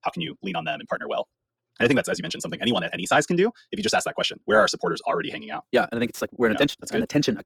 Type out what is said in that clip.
how can you lean on them and partner well? And I think that's, as you mentioned, something anyone at any size can do if you just ask that question. Where are our supporters already hanging out? Yeah. And I think it's like we're in an, yeah, an attention